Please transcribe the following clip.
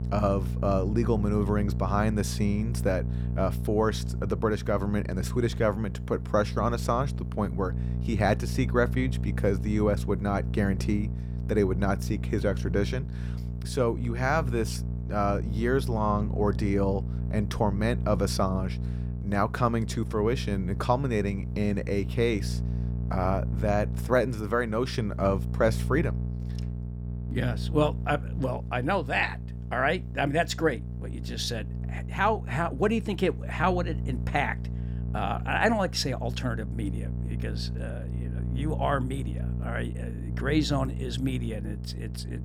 Of uh, legal maneuverings behind the scenes that uh, forced the British government and the Swedish government to put pressure on Assange to the point where he had to seek refuge because the U.S. would not guarantee that it would not seek his extradition. So you have this uh, years-long ordeal and torment of Assange now coming to fruition and culminating in a case uh, that threatens the very notion of press freedom. Yes. Well. I, well, I know that. All right. I mean, that's great what you just said. How? how what do you think it? How would it impact? Uh, I don't like to say alternative media because uh, you know you are media. All right, uh, gray zone is media, and it's it's